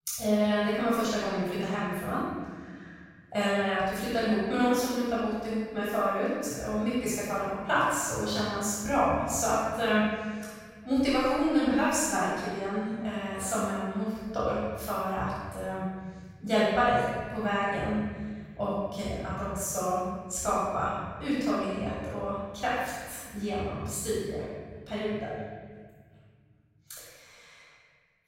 Eh, det kan vara första gången du flyttar hemifrån eller att du flyttar ihop med någon som du inte har bott ihop med förut och mycket ska falla på plats och kännas bra så att motivationen behövs verkligen som en motor för att hjälpa dig på vägen och att också skapa uthållighet och kraft genom studieperioden.